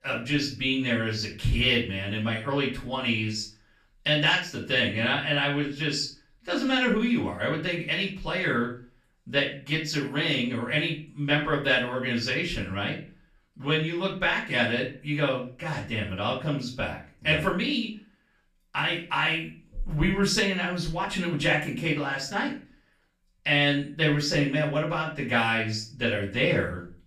of just being there as a kid, man, in my early 20s. And that's the thing. And I, and I was just, it doesn't matter who you are. I would think any player that gets a ring or any member of that organization right when you look back at it you go god damn it all comes back yeah. and for me i i we were saying i was watching it with jack and kate last night and they were saying man what about the guys that are there